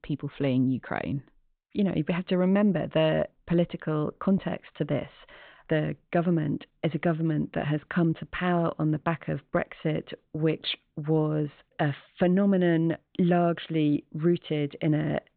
people fleeing ukraine? you know, you have to remember the political context to this. The government is a government that has come to power on the back of Brexit, which was a phenomenon largely rooted in a,